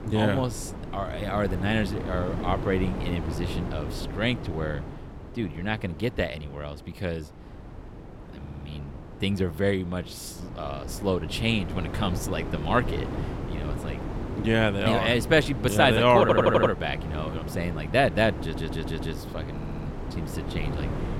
yeah. almost are are the Niners are operating in a position of strength to where, dude, you're not going to get that anywhere else because, I mean, things are very much sl- uh, slow to change when it comes to like the market. You know, it's like yeah, they are especially besides yeah, the are. quarterback. You know, you know what I'm saying? Like that that just fucking seems to change like